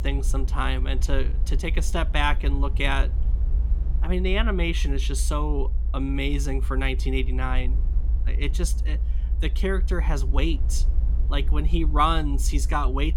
things sometime and to to take a step back and look at i mean the animation is just so amazing for 1989 it just it, the character has weight like when he runs he's got weight